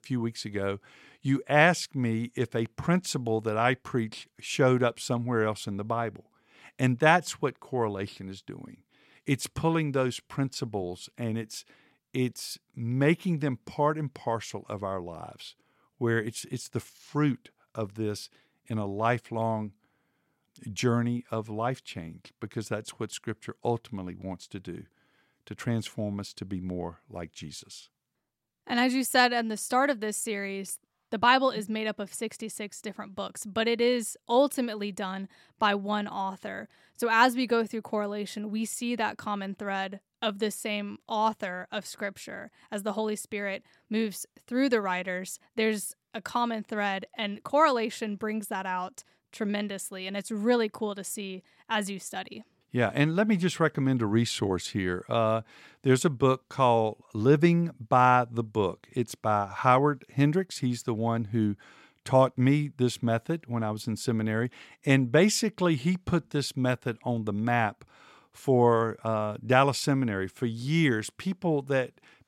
few weeks ago, you asked me if a principle that I preach showed up somewhere else in the Bible. And that's what correlation is doing. It's pulling those principles and it's it's making them part and parcel of our lives where it's it's the fruit of this in a lifelong journey of life change because that's what scripture ultimately wants to do. To transform us to be more like Jesus. And as you said in the start of this series, the Bible is made up of 66 different books, but it is ultimately done by one author. So as we go through correlation, we see that common thread of the same author of Scripture. As the Holy Spirit moves through the writers, there's a common thread, and correlation brings that out tremendously. And it's really cool to see as you study. Yeah, and let me just recommend a resource here. Uh, there's a book called "Living by the Book." It's by Howard Hendricks. He's the one who taught me this method when I was in seminary, and basically, he put this method on the map for uh, Dallas Seminary for years. People that